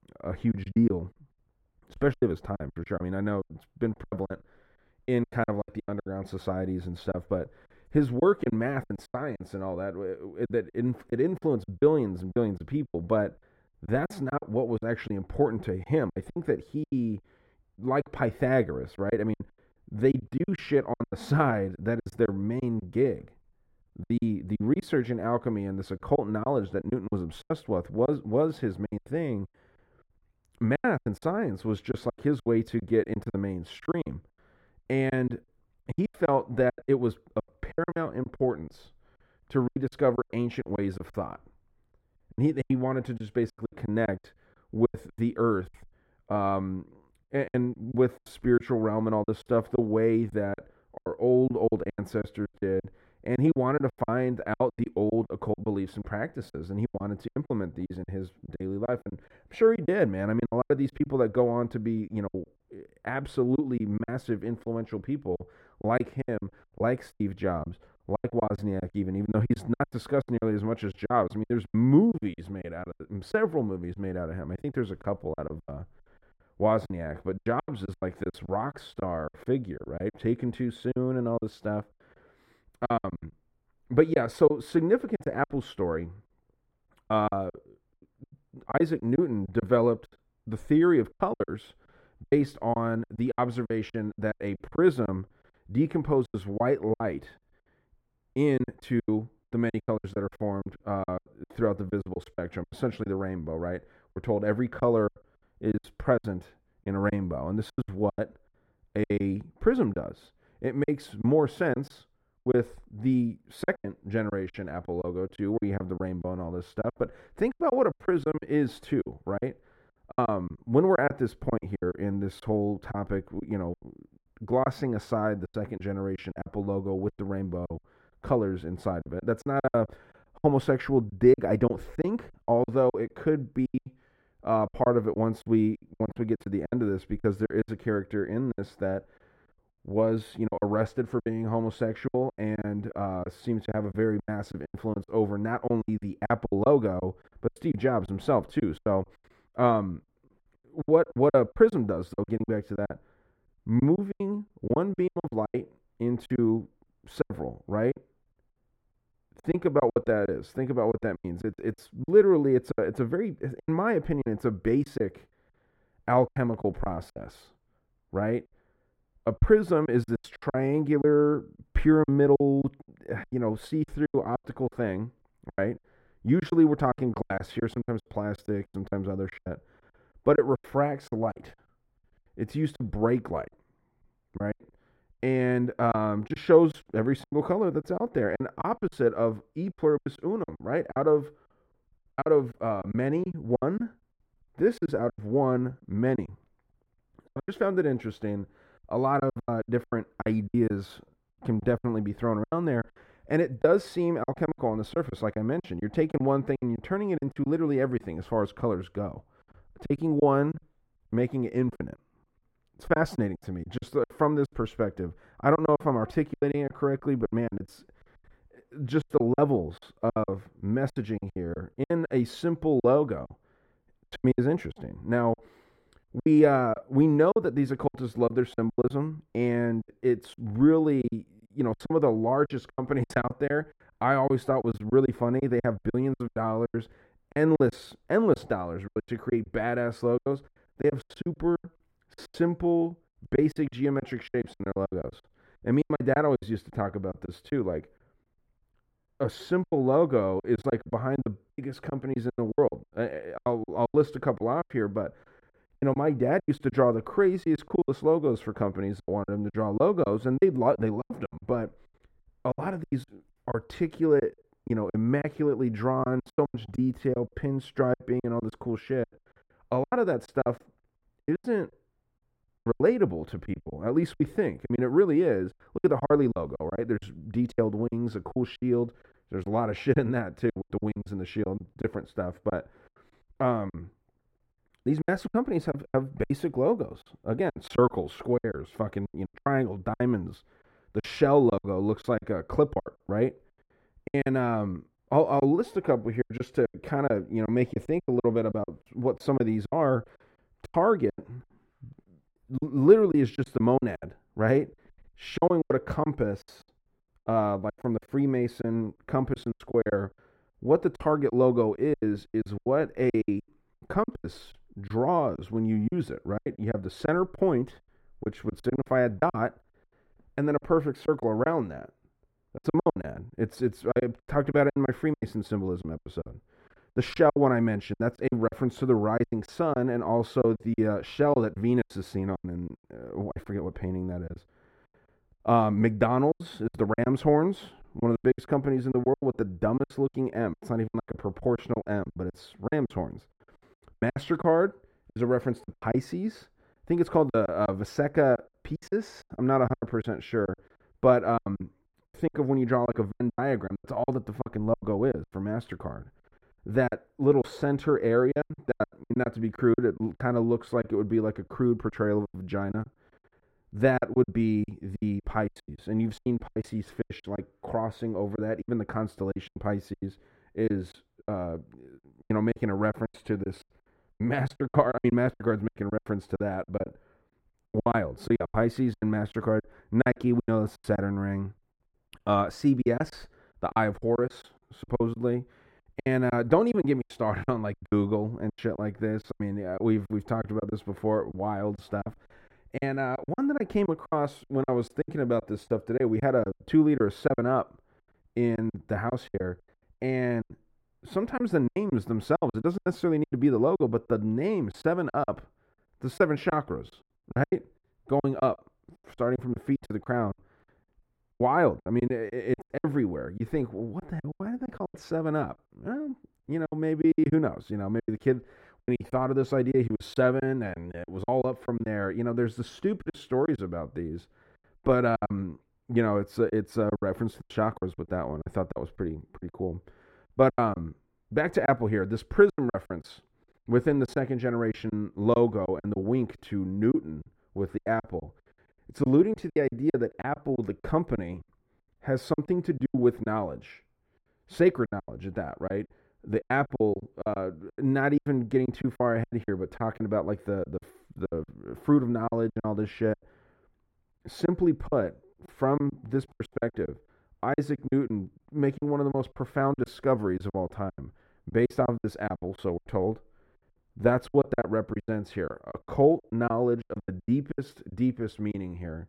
a huge deal, especially of his time for sure. I mean, I know it's been prevalent in kind of like the underground societies and stuff. But his work in math and science and all that—that it, it, it influenced billions and billions of people. But that's not what was actually important to him. I think that he, like Pythagoras, right? I mean. They do shit on the side that is their main gig the The research in alchemy and this occult knowledge that Newton was obsessed with was, was his main thing. Math and science was just like his way to get into the mainstream and he felt that it was of paramount importance to rediscover ancient ways of thought and he he wanted to just basically connect with the earth um. And with the spiritual realm and all this stuff, the way that our old old ancestors did, and he wanted to find out the old occult beliefs and practices, and he wanted to implement these in his daily life and I'm sure he did, man I mean a lot of these people that go on to be you know absolutely massive, influential people like him, like Steve Jobs, like Wozniak, even even though he's not discussed nearly as much as jobs i mean there's movies made out of him several movies made out of him. I think there's a couple out of uh Wozniak, but Jobs is like this rock star figure, right? Taken too soon and all this stuff. Um, but yeah, so significant to Apple's story, uh, Isaac Newton developed the theory of colors based on the observation that a prism decomposes white light into the many colors that are formed uh, throughout the visible spectrum, essentially the rainbow, right? We're told every color. Is present in a rainbow, and this is what a prism does. It makes more sense with the second generation Apple logo too, where you have the rainbow and all this stuff. But think about what a prism is too, right? Um, when we're at this point here in this whole topic, you know, glossing aside the second generation Apple logo with the rainbow colors inside of it, that's not a homosexual dig, I don't think, although it could be. Uh, part of it once we once we get to the end of this because there is a character in this that was you know arrested for being homosexual and uh, seems to have a very massive influence over not only the Apple logo, but Steve Jobs himself too. So um, what what a prism does though, getting back to that, moving one beam of light into several, right? think about what that is think about what that means it's it's literally it's a it's a very in my opinion it's a basic alchemical process right a prism is this triangular pyramidal you know see-through optical thing right usually we're talking glass here sometimes plastic sometimes other shit but it refracts light it's used to break light right and um, just shows every single color that's out there and opposite of e pluribus unum right out of out of uh, many one this is out of one many so i just found it interesting a lot of uh, different ideas can definitely be thrown around there and it does seem alchemical on the surface like i mentioned you're taking one thing and you're turning it into literally everything as far as colors go taking one making it infinite it's fascinating to me just from this perspective i don't know if i'm articulating it correctly but man it's just the levels of messaging here in a simple logo to me is interesting now we uh we know that these occultists love their symbolism and it's really you know some of the largest companies out there i always thought was really funny they have billions of dollars endless endless dollars really to create badass logos they have super simple basic geometric shapes in their logos. And me and my dad always used to talk about this too, like a simple logo is like behind the biggest companies in the world. I'll I'll list a couple off here, but you know, my dad used to draw the craziest coolest logos for companies that wanted him to draw logos and they lo- they loved them. But a lot of these articulate, you know, immaculately drawn, so much detail, pinstriping and all this cool shit. A lot of that stuff isn't relatable to people at least we think i mean it really is look at the harley logo right there's detailed wings a cool shield there's a lot of shit in that too with the wings and the shield different stuff but um these massive companies have have basic logos again circles squares fucking you know triangle diamonds the shell logo looks like a clip art right and um i'll, I'll list a couple here just to kind of you know make you think a little bit about what some of these are target literally is just a monad, right? Showing what a compass uh like from the freemason compass and square, what the target logo is is what a compass draws when you use it, right? You have the center point, which would signify a dot, and then a perfect circle around that. That's a monad. It's it's I talked about it in my freemason symbolism episode. The shell one I mentioned, that's a reference to the rising sun and also the uh, shell that Venus is seen on. And uh, oh, I forget what painting that is. Um, McDonald's is the Ram's Horns, one of the biggest companies in the world with the dumbest looking M. It's not even like a proportional M, but it's Ram's Horns. MasterCard is a reference to Pisces. I think it's called the uh, Viseca Pisces. I'm not 100% sure, but um, think of when you draw like a Venn diagram, that's all that the fucking logo is for MasterCard. That little center area, that not to be crude, it kind of looks like it would be like a crude portrayal of a vagina. That would be the Pisces. And you've seen Pisces fish like crossing over that. Even the constellation Pisces is, uh you know, making a reference to this MasterCard. I mean, MasterCard's making a reference to that, but wild. So yeah, Pisces in MasterCard. Nike, we know that's a Saturn ring. Uh CBS, the Eye of Horus, supposedly. And uh, don't even get me started on like Google and shit like this. I mean, yeah, we've we've talked about this before. Wild stuff. And uh, one that I came across when I was thinking about this stuff today, we had a two liter of Seven Up in the house here. And sometimes the names themselves, it doesn't necessarily need to be the logo, but the name Seven Up, the Seven Chakras, right, going up, starting from the feet to the crown wild i mean it's everywhere you think well, what the hell why did they call it seven up well you know maybe who knows you know maybe the kid when he thought of this idea he was seven and it was all up from there you know there's the stupidest stories about these but um, you know it's a, it's a reference to the chakras with that one i thought that was pretty pretty cool but um back to apple here this prism reference within the second generation logo and the wink to newton with the apple it's alluding to the idea that Apple, the company, has something to do with knowledge, sacred knowledge. At that, right? The apple. Uh, not even getting too far ahead here, but talking about like the the the fruit of knowledge and all this shit. Simply put, from this perspective, Isaac Newton making one of the most profound discoveries of all time based off of this apple. So we're told. That's what that represents here occult knowledge of the deepest, deepest meaning here.